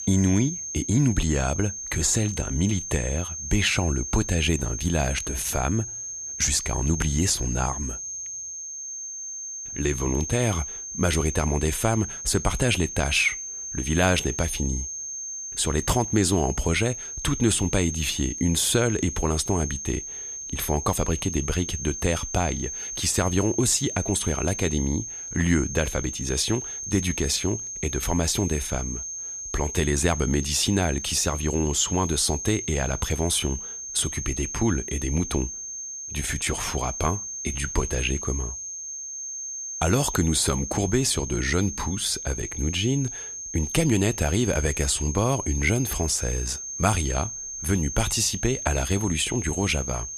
inouïe et inoubliable que celle d'un militaire bêchant le potager d'un village de femmes jusqu'à en oublier son arme. Les volontaires, majoritairement des femmes, se partagent les tâches. Le village n'est pas fini. Sur les 30 maisons en projet, toutes ne sont pas édifiées, une seule est pour l'instant habitée. Il faut encore fabriquer des briques de terre paille, qui serviront aussi à construire l'académie, lieu d'alphabétisation, d'éducation et de formation des femmes. Planter les herbes médicinales qui serviront aux soins de santé et à la prévention. S'occuper des poules et des moutons, du futur four à pain et du potager commun. Alors que nous sommes courbés sur de jeunes pousses avec Nujin, une camionnette arrive avec à son bord une jeune française, Maria, venue participer à la révolution du Rojava.